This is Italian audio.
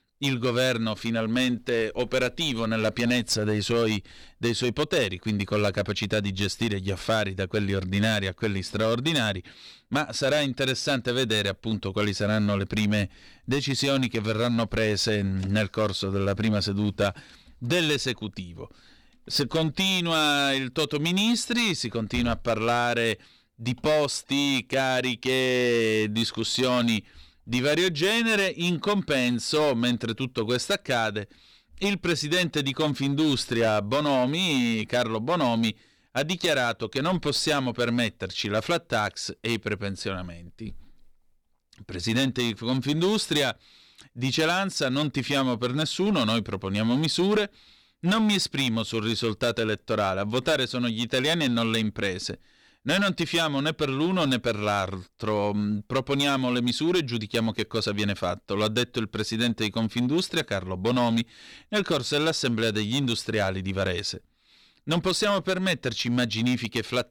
il governo finalmente operativo nella pienezza dei suoi, dei suoi poteri, quindi con la capacità di gestire gli affari da quelli ordinari a quelli straordinari, ma sarà interessante vedere appunto quali saranno le prime decisioni che verranno prese nel corso della prima seduta dell'esecutivo. Se continua il toto ministri, si continua a parlare di posti, cariche, discussioni di vario genere. In compenso, mentre tutto questo accade, il presidente di Confindustria, Bonomi, Carlo Bonomi, ha dichiarato che non possiamo permetterci la flat tax e i prepensionamenti. Il presidente di Confindustria dice l'Anza, non ti fiamo per nessuno, noi proponiamo misure. Non mi esprimo sul risultato elettorale, a votare sono gli italiani e non le imprese. Noi non tifiamo né per l'uno né per l'altro, proponiamo le misure e giudichiamo che cosa viene fatto, lo ha detto il presidente di Confindustria, Carlo Bonomi, nel corso dell'Assemblea degli Industriali di Varese. Non possiamo permetterci immaginifiche flat